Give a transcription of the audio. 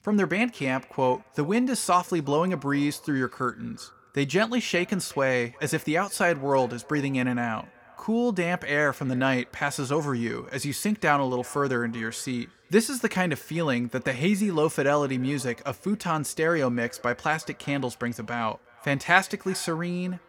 From their bandcamp, quote, The wind is softly blowing a breeze through your curtains. They gently shake and sway as if the outside world is breathing in and out. Cool, damp air from the night passes over you as you sink down a little further into your seat. This is the kind of feeling that the hazy low fidelity music of Futon Stereo Mix by Plastic Candles brings about. Fantastically serene,